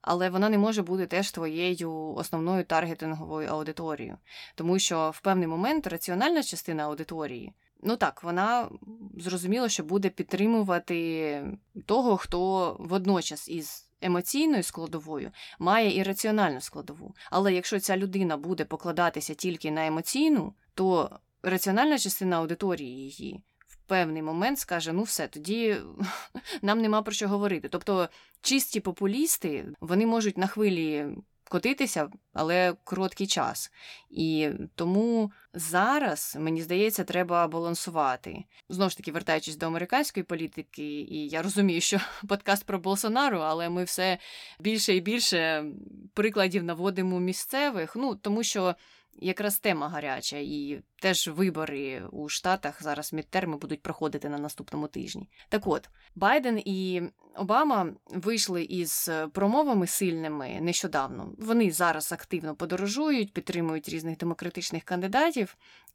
Але вона не може бути теж твоєю основною таргетинговою аудиторією, тому що в певний момент раціональна частина аудиторії, ну так, вона зрозуміло, що буде підтримувати того, хто водночас із. Емоційною складовою має і раціональну складову. Але якщо ця людина буде покладатися тільки на емоційну, то раціональна частина аудиторії її в певний момент скаже: Ну все, тоді нам нема про що говорити. Тобто чисті популісти вони можуть на хвилі. Котитися, але короткий час, і тому зараз мені здається, треба балансувати знов ж таки вертаючись до американської політики, і я розумію, що подкаст про Болсонару, але ми все більше і більше прикладів наводимо місцевих. Ну тому, що. Якраз тема гаряча, і теж вибори у Штатах зараз мітерми будуть проходити на наступному тижні. Так от Байден і Обама вийшли із промовами сильними нещодавно. Вони зараз активно подорожують, підтримують різних демократичних кандидатів.